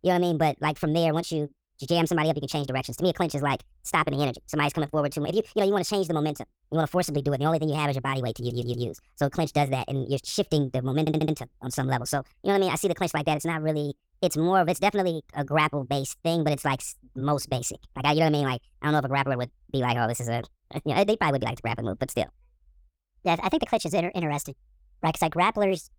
You know what I mean? But like from there, once you jam somebody up, you can change directions. To me, a clinch is like stopping the energy. Somebody's coming forward to me. If you, you know, you want to change the momentum. You want to forcibly do it. The only thing you have is your body weight to use. So a clinch does that and you're shifting the momentum on some level. So, you know what I mean? I see the clinch like that. It's not really, it's more of, it's definitely a grapple based thing, but it's like most basic. Like, I, you know what I mean? Like, I don't know if a grappler would be like, oh, this is a, you know, they probably would be like, it's a grappling move, but still. Yeah, I think the clinch is inter- interesting, right? Because like, grapplers,